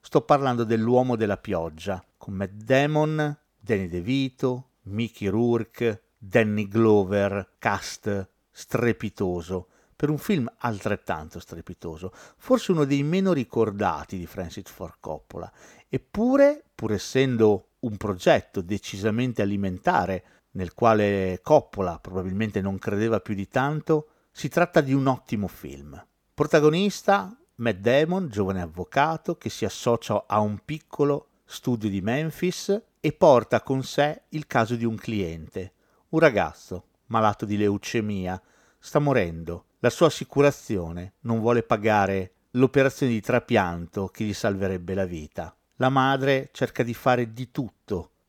Sto parlando dell'Uomo della pioggia, con Matt Damon, Danny DeVito, Mickey Rourke, Danny Glover, cast strepitoso, per un film altrettanto strepitoso, forse uno dei meno ricordati di Francis Ford Coppola. Eppure, pur essendo un progetto decisamente alimentare, nel quale Coppola probabilmente non credeva più di tanto, si tratta di un ottimo film. Protagonista Matt Damon, giovane avvocato che si associa a un piccolo studio di Memphis e porta con sé il caso di un cliente. Un ragazzo malato di leucemia. Sta morendo. La sua assicurazione non vuole pagare l'operazione di trapianto che gli salverebbe la vita. La madre cerca di fare di tutto